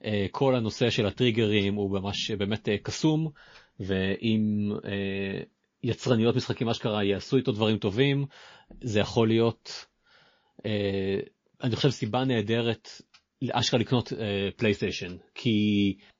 אה, כל הנושא של הטריגרים הוא ממש באמת אה, קסום ואם אה, יצרניות משחקים אשכרה יעשו איתו דברים טובים זה יכול להיות. אה, אני חושב סיבה נהדרת לאשכרה לקנות פלייסטיישן uh, כי